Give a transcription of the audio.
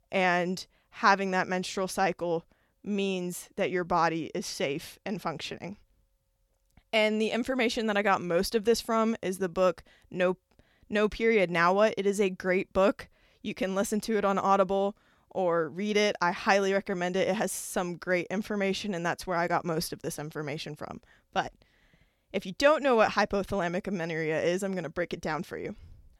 and having that menstrual cycle means that your body is safe and functioning and the information that i got most of this from is the book no no period now what it is a great book you can listen to it on audible or read it i highly recommend it it has some great information and that's where i got most of this information from but if you don't know what hypothalamic amenorrhea is, I'm going to break it down for you.